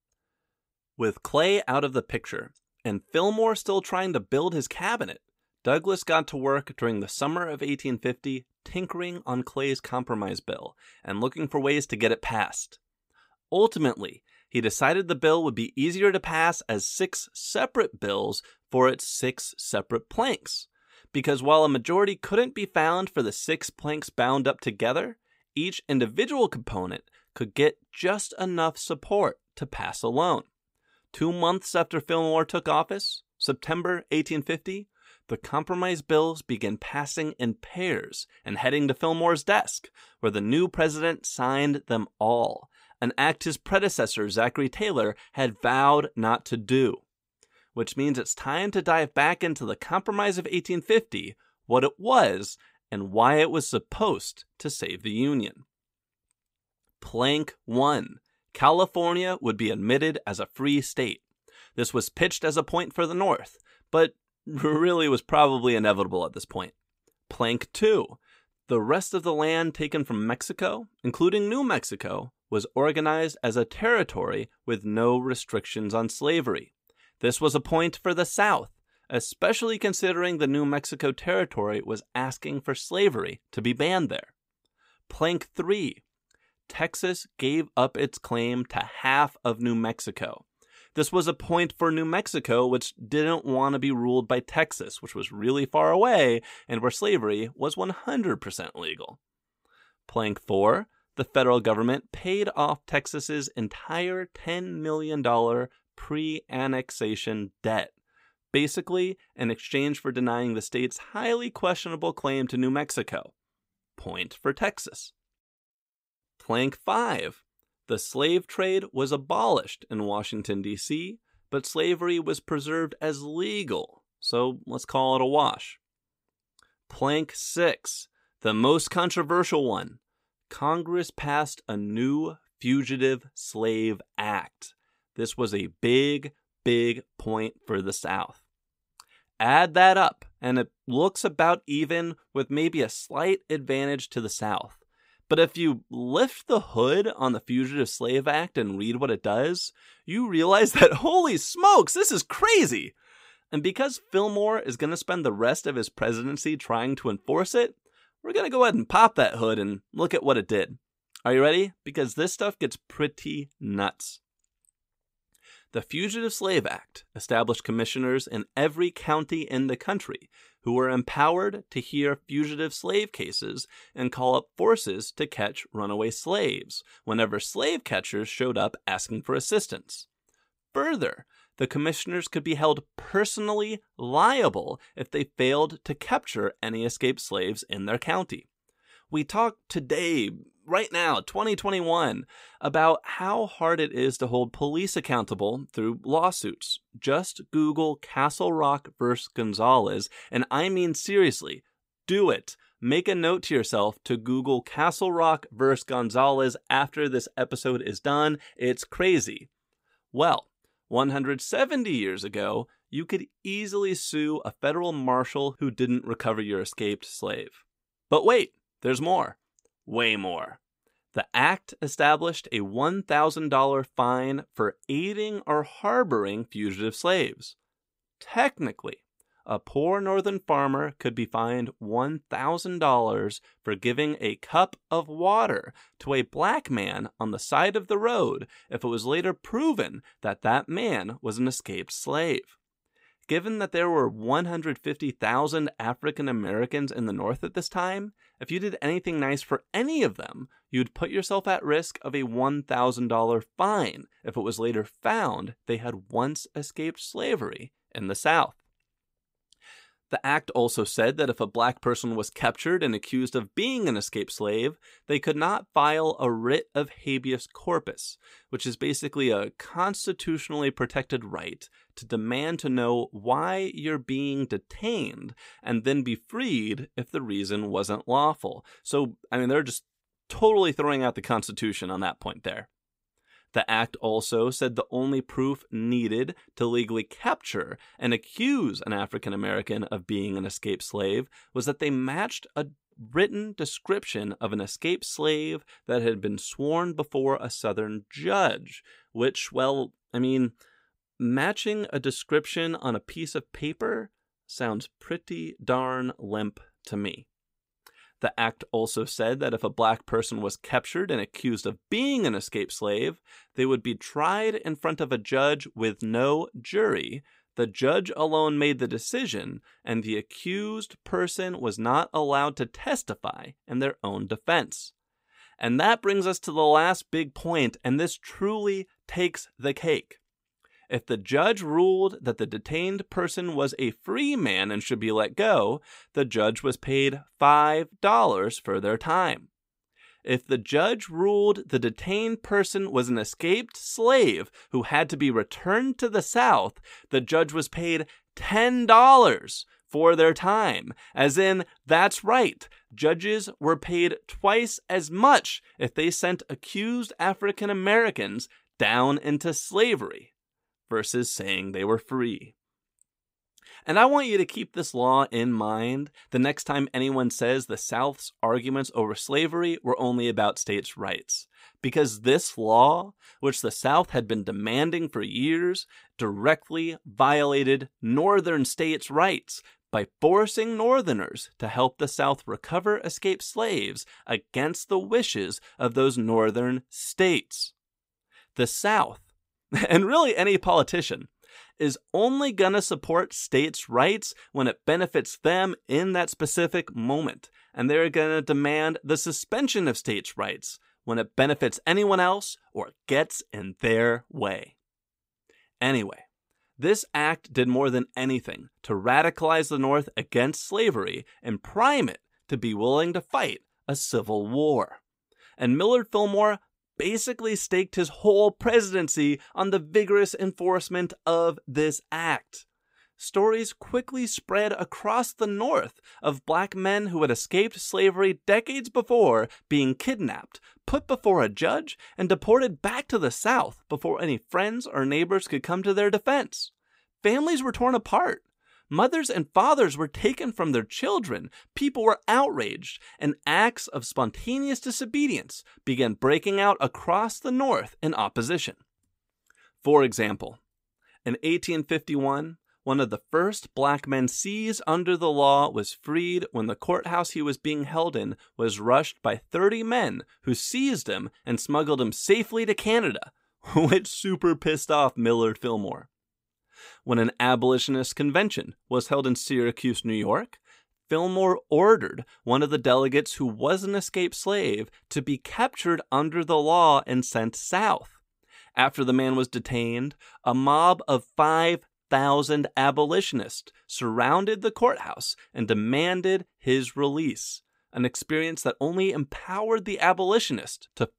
with clay out of the picture and fillmore still trying to build his cabinet douglas got to work during the summer of 1850 tinkering on clay's compromise bill and looking for ways to get it passed ultimately he decided the bill would be easier to pass as six separate bills for its six separate planks because while a majority couldn't be found for the six planks bound up together each individual component could get just enough support to pass alone two months after fillmore took office september 1850 the compromise bills began passing in pairs and heading to fillmore's desk where the new president signed them all an act his predecessor zachary taylor had vowed not to do which means it's time to dive back into the Compromise of 1850, what it was, and why it was supposed to save the Union. Plank 1. California would be admitted as a free state. This was pitched as a point for the North, but really was probably inevitable at this point. Plank 2. The rest of the land taken from Mexico, including New Mexico, was organized as a territory with no restrictions on slavery. This was a point for the south especially considering the new mexico territory was asking for slavery to be banned there plank 3 texas gave up its claim to half of new mexico this was a point for new mexico which didn't want to be ruled by texas which was really far away and where slavery was 100% legal plank 4 the federal government paid off texas's entire 10 million dollar Pre annexation debt, basically in exchange for denying the state's highly questionable claim to New Mexico. Point for Texas. Plank 5. The slave trade was abolished in Washington, D.C., but slavery was preserved as legal, so let's call it a wash. Plank 6. The most controversial one. Congress passed a new Fugitive Slave Act. This was a big, big point for the South. Add that up, and it looks about even with maybe a slight advantage to the South. But if you lift the hood on the Fugitive Slave Act and read what it does, you realize that holy smokes, this is crazy! And because Fillmore is gonna spend the rest of his presidency trying to enforce it, we're gonna go ahead and pop that hood and look at what it did. Are you ready? Because this stuff gets pretty nuts. The Fugitive Slave Act established commissioners in every county in the country who were empowered to hear fugitive slave cases and call up forces to catch runaway slaves whenever slave catchers showed up asking for assistance. Further, the commissioners could be held personally liable if they failed to capture any escaped slaves in their county. We talk today. Right now, 2021, about how hard it is to hold police accountable through lawsuits. Just Google Castle Rock v. Gonzalez, and I mean seriously, do it. Make a note to yourself to Google Castle Rock v. Gonzalez after this episode is done. It's crazy. Well, 170 years ago, you could easily sue a federal marshal who didn't recover your escaped slave. But wait, there's more. Way more. The act established a $1,000 fine for aiding or harboring fugitive slaves. Technically, a poor northern farmer could be fined $1,000 for giving a cup of water to a black man on the side of the road if it was later proven that that man was an escaped slave. Given that there were 150,000 African Americans in the North at this time, if you did anything nice for any of them, you'd put yourself at risk of a $1,000 fine if it was later found they had once escaped slavery in the South. The act also said that if a black person was captured and accused of being an escaped slave, they could not file a writ of habeas corpus, which is basically a constitutionally protected right to demand to know why you're being detained and then be freed if the reason wasn't lawful. So, I mean, they're just totally throwing out the constitution on that point there. The act also said the only proof needed to legally capture and accuse an African American of being an escaped slave was that they matched a written description of an escaped slave that had been sworn before a Southern judge. Which, well, I mean, matching a description on a piece of paper sounds pretty darn limp to me. The act also said that if a black person was captured and accused of being an escaped slave, they would be tried in front of a judge with no jury. The judge alone made the decision, and the accused person was not allowed to testify in their own defense. And that brings us to the last big point, and this truly takes the cake. If the judge ruled that the detained person was a free man and should be let go, the judge was paid $5 for their time. If the judge ruled the detained person was an escaped slave who had to be returned to the South, the judge was paid $10 for their time. As in, that's right, judges were paid twice as much if they sent accused African Americans down into slavery. Versus saying they were free. And I want you to keep this law in mind the next time anyone says the South's arguments over slavery were only about states' rights. Because this law, which the South had been demanding for years, directly violated northern states' rights by forcing northerners to help the South recover escaped slaves against the wishes of those northern states. The South, and really, any politician is only going to support states' rights when it benefits them in that specific moment, and they're going to demand the suspension of states' rights when it benefits anyone else or gets in their way. Anyway, this act did more than anything to radicalize the North against slavery and prime it to be willing to fight a civil war. And Millard Fillmore basically staked his whole presidency on the vigorous enforcement of this act stories quickly spread across the north of black men who had escaped slavery decades before being kidnapped put before a judge and deported back to the south before any friends or neighbors could come to their defense families were torn apart Mothers and fathers were taken from their children, people were outraged, and acts of spontaneous disobedience began breaking out across the North in opposition. For example, in 1851, one of the first black men seized under the law was freed when the courthouse he was being held in was rushed by 30 men who seized him and smuggled him safely to Canada, which super pissed off Millard Fillmore when an abolitionist convention was held in syracuse, new york, fillmore ordered one of the delegates who was an escaped slave to be captured under the law and sent south. after the man was detained, a mob of 5,000 abolitionists surrounded the courthouse and demanded his release, an experience that only empowered the abolitionists to